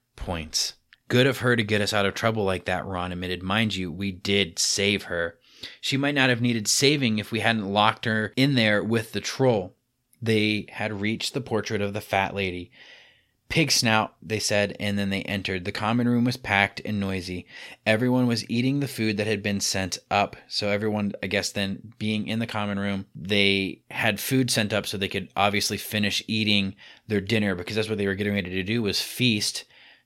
points good of her to get us out of trouble like that ron admitted mind you we did save her she might not have needed saving if we hadn't locked her in there with the troll they had reached the portrait of the fat lady pig snout they said and then they entered the common room was packed and noisy everyone was eating the food that had been sent up so everyone i guess then being in the common room they had food sent up so they could obviously finish eating their dinner because that's what they were getting ready to do was feast